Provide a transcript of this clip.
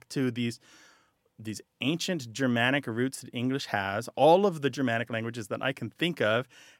to these, these ancient germanic roots that english has all of the germanic languages that i can think of